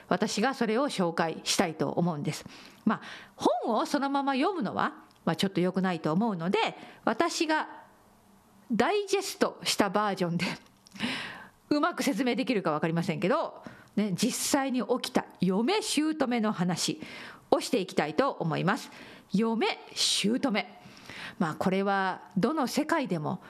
私がそれを紹介したいと思うんです。まあ、本をそのまま読むのは、まあ、ちょっと良くないと思うので、私がダイジェストしたバージョンで、うまく説明できるかわかりませんけど、ね、実際に起きた嫁姑の話をしていきたいと思います。嫁姑。まあこれはどの世界でも